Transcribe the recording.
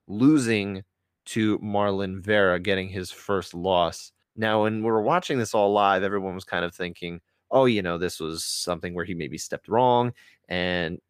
losing to Marlon Vera getting his first loss. Now, when we were watching this all live, everyone was kind of thinking, oh, you know, this was something where he maybe stepped wrong and